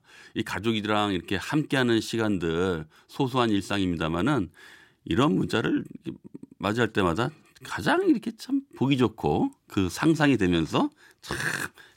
이 가족이랑 이렇게 함께하는 시간들, 소소한 일상입니다마는 이런 문자를 맞이할 때마다 가장 이렇게 참 보기 좋고 그 상상이 되면서 참